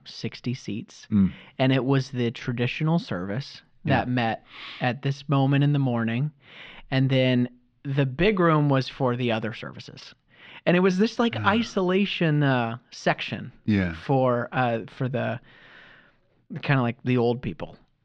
60 seats. Mm. And it was the traditional service that yeah. met at this moment in the morning. And then the big room was for the other services and it was this like uh, isolation uh, section yeah. for uh for the kind of like the old people